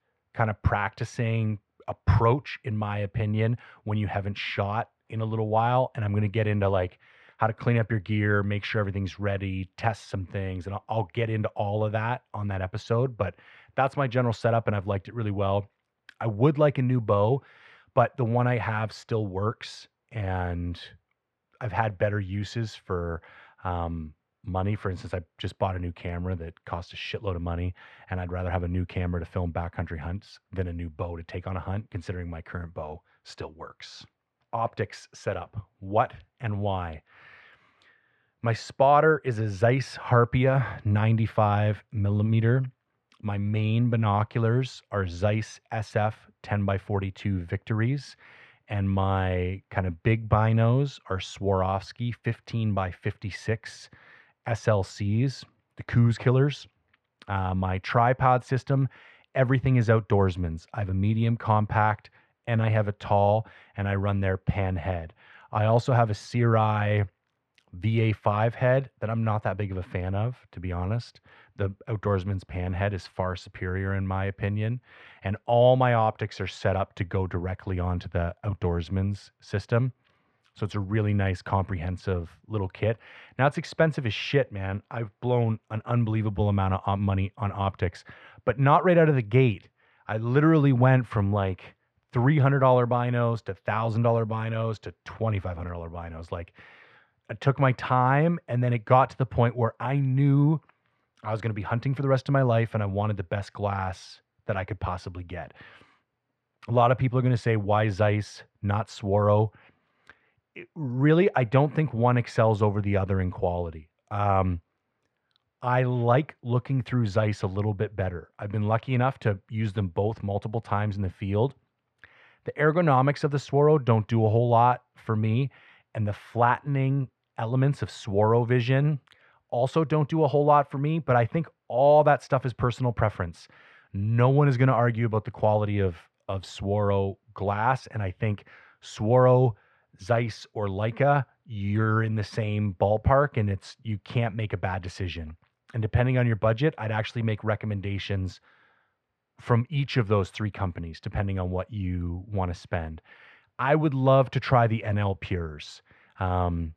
kind of practicing Approach, in my opinion, when you haven't shot in a little while. And I'm going to get into like how to clean up your gear, make sure everything's ready, test some things, and I'll get into all of that on that episode. But that's my general setup, and I've liked it really well. I would like a new bow, but the one I have still works, and I've had better uses for, um, Money, for instance, I just bought a new camera that cost a shitload of money, and I'd rather have a new camera to film backcountry hunts than a new bow to take on a hunt. Considering my current bow still works, optics setup: what and why? My spotter is a Zeiss Harpia 95 millimeter. My main binoculars are Zeiss SF 10 by 42 Victories, and my kind of big binos are Swarovski 15 by 56. SLCs, the Coos Killers, uh, my tripod system, everything is outdoorsman's. I have a medium compact and I have a tall and I run their pan head. I also have a CRI VA5 head that I'm not that big of a fan of, to be honest. The outdoorsman's pan head is far superior in my opinion. and all my optics are set up to go directly onto the outdoorsman's system. So, it's a really nice, comprehensive little kit. Now, it's expensive as shit, man. I've blown an unbelievable amount of money on optics, but not right out of the gate. I literally went from like $300 binos to $1,000 binos to $2,500 binos. Like, I took my time, and then it got to the point where I knew I was gonna be hunting for the rest of my life, and I wanted the best glass that I could possibly get. A lot of people are gonna say, why Zeiss, not Suarro? Really, I don't think one excels over the other in quality. Um, I like looking through Zeiss a little bit better. I've been lucky enough to use them both multiple times in the field. The ergonomics of the Swaro don't do a whole lot for me, and the flattening elements of Swaro Vision also don't do a whole lot for me. But I think all that stuff is personal preference. No one is going to argue about the quality of of Swaro glass, and I think Swaro. Zeiss or Leica, you're in the same ballpark and it's you can't make a bad decision. And depending on your budget, I'd actually make recommendations from each of those three companies depending on what you want to spend. I would love to try the NL peers um